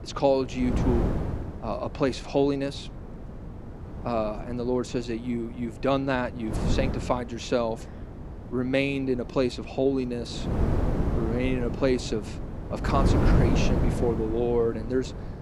has called you to uh, a place of holiness. Uh, and the Lord says that you you've done that, you've sanctified yourself, remained in a place of holiness, remained in a place of of consecration before the Lord and there's